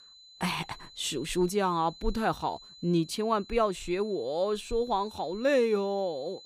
。哎，叔叔这样啊不太好，你千万不要学我说谎，好累哦